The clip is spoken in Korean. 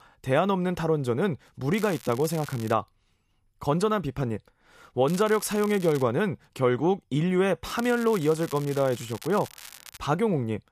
대안 없는 탈원전은 무리가 있다고 생각합니다. 건전한 비판님. 원자력 사용의 결과는 결국 인류의 파멸로 이어질 겁니다 해주셨고요. 박용옥님,